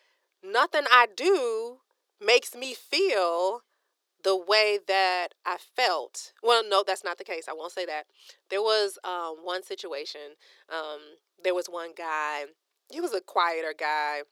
nothing I do makes me feel the way that I felt. Well, no, that's not the case. I won't say that. There was uh, one situation. Um, there was one guy. He was a quieter guy,